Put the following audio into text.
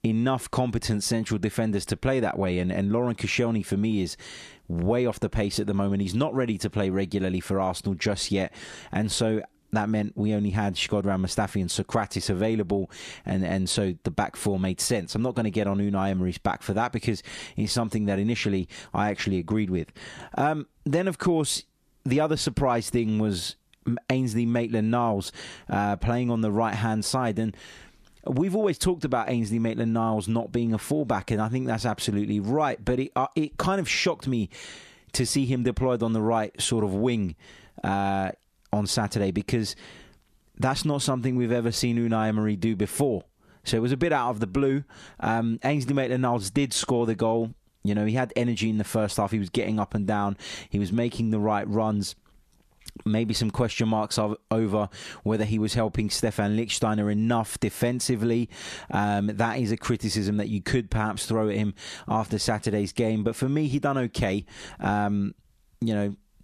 enough competent central defenders to play that way. And, and Lauren Koscielny for me is way off the pace at the moment. He's not ready to play regularly for Arsenal just yet, and so. That meant we only had Shkodran Mustafi and Socrates available, and, and so the back four made sense. I'm not going to get on Unai Emery's back for that because it's something that initially I actually agreed with. Um, then of course the other surprise thing was Ainsley Maitland-Niles uh, playing on the right hand side, and we've always talked about Ainsley Maitland-Niles not being a fullback, and I think that's absolutely right. But it uh, it kind of shocked me to see him deployed on the right sort of wing. Uh, on Saturday, because that's not something we've ever seen Unai Emery do before, so it was a bit out of the blue. Um, Ainsley Maitland-Niles did score the goal. You know, he had energy in the first half. He was getting up and down. He was making the right runs. Maybe some question marks over whether he was helping Stefan Lichtsteiner enough defensively. Um, that is a criticism that you could perhaps throw at him after Saturday's game. But for me, he done okay. Um, you know,